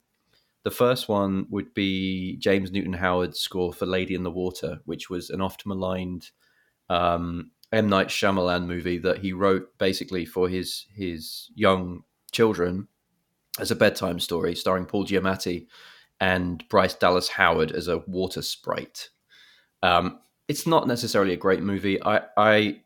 The first one would be James Newton Howard's score for Lady in the Water, which was an oft-maligned um, M night Shyamalan movie that he wrote basically for his his young children as a bedtime story, starring Paul Giamatti and Bryce Dallas Howard as a water sprite. Um, it's not necessarily a great movie. I,